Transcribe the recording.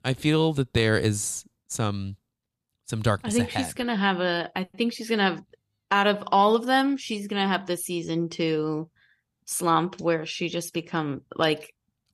i feel that there is some some darkness i think ahead. she's going to have a i think she's going to have out of all of them, she's gonna have the season two slump where she just become like